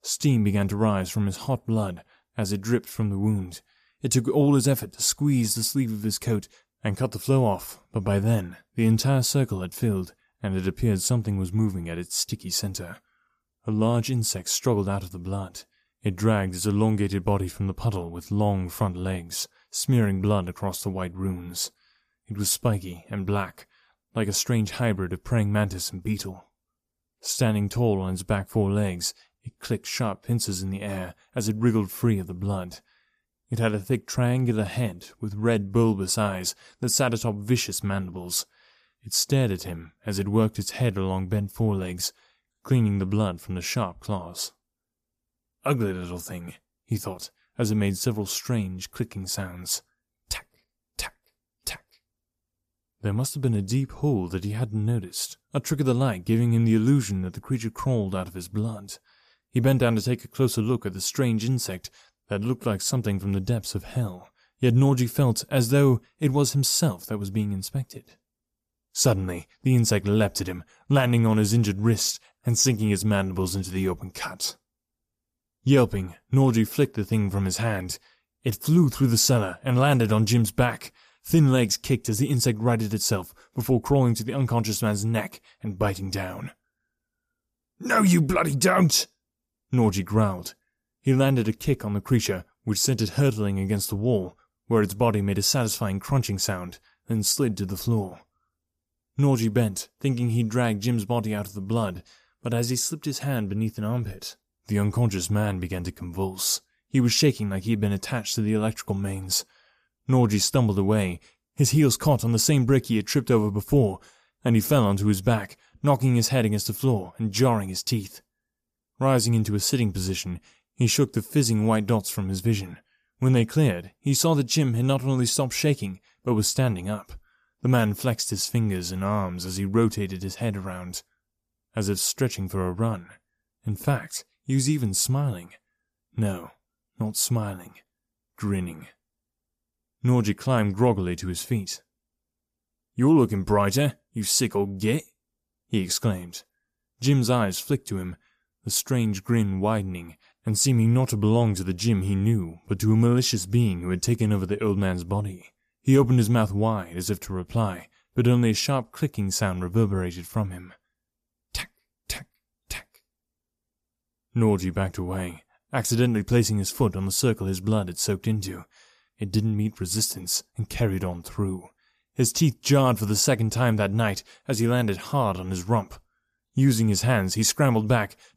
Steam began to rise from his hot blood as it dripped from the wound. It took all his effort to squeeze the sleeve of his coat and cut the flow off, but by then the entire circle had filled and it appeared something was moving at its sticky centre a large insect struggled out of the blood it dragged its elongated body from the puddle with long front legs smearing blood across the white runes it was spiky and black like a strange hybrid of praying mantis and beetle standing tall on its back four legs it clicked sharp pincers in the air as it wriggled free of the blood it had a thick triangular head with red bulbous eyes that sat atop vicious mandibles it stared at him as it worked its head along bent forelegs cleaning the blood from the sharp claws. Ugly little thing, he thought, as it made several strange clicking sounds. Tack, tack, tack. There must have been a deep hole that he hadn't noticed, a trick of the light like giving him the illusion that the creature crawled out of his blood. He bent down to take a closer look at the strange insect that looked like something from the depths of hell, yet Norgy felt as though it was himself that was being inspected. Suddenly the insect leapt at him, landing on his injured wrist, and sinking his mandibles into the open cut, yelping, Norgy flicked the thing from his hand, it flew through the cellar and landed on Jim's back. Thin legs kicked as the insect righted itself before crawling to the unconscious man's neck and biting down. No, you bloody don't norgie growled, he landed a kick on the creature which sent it hurtling against the wall where its body made a satisfying crunching sound, then slid to the floor. Norgy bent, thinking he'd dragged Jim's body out of the blood. But as he slipped his hand beneath an armpit, the unconscious man began to convulse. He was shaking like he had been attached to the electrical mains. Norgie stumbled away, his heels caught on the same brick he had tripped over before, and he fell onto his back, knocking his head against the floor and jarring his teeth. Rising into a sitting position, he shook the fizzing white dots from his vision. When they cleared, he saw that Jim had not only stopped shaking, but was standing up. The man flexed his fingers and arms as he rotated his head around. As if stretching for a run. In fact, he was even smiling. No, not smiling, grinning. Norgie climbed groggily to his feet. You're looking brighter, you sick old git, he exclaimed. Jim's eyes flicked to him, a strange grin widening, and seeming not to belong to the Jim he knew, but to a malicious being who had taken over the old man's body. He opened his mouth wide as if to reply, but only a sharp clicking sound reverberated from him. Naughty backed away, accidentally placing his foot on the circle his blood had soaked into. It didn't meet resistance and carried on through. His teeth jarred for the second time that night as he landed hard on his rump. Using his hands, he scrambled back,